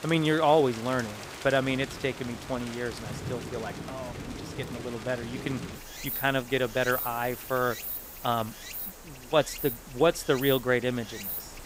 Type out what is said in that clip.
i mean you're always learning but i mean it's taken me 20 years and i still feel like oh you're just getting a little better you can you kind of get a better eye for um, what's the what's the real great image in this